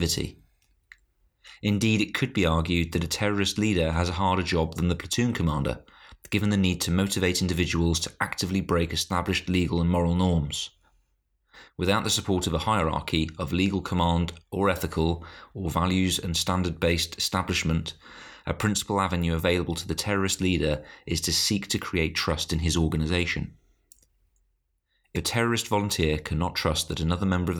indeed it could be argued that a terrorist leader has a harder job than the platoon commander given the need to motivate individuals to actively break established legal and moral norms Without the support of a hierarchy of legal command or ethical or values and standard based establishment, a principal avenue available to the terrorist leader is to seek to create trust in his organisation. If a terrorist volunteer cannot trust that another member of